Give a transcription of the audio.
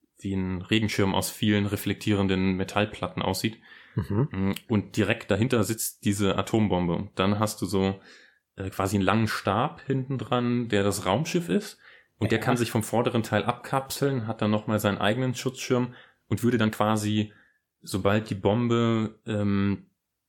wie ein Regenschirm aus vielen reflektierenden Metallplatten aussieht mhm. und direkt dahinter sitzt diese Atombombe. Und dann hast du so äh, quasi einen langen Stab hinten dran, der das Raumschiff ist und ja, ja, der kann ja. sich vom vorderen Teil abkapseln, hat dann noch mal seinen eigenen Schutzschirm und würde dann quasi, sobald die Bombe, ähm,